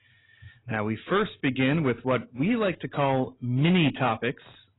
Now, we first begin with what we like to call mini topics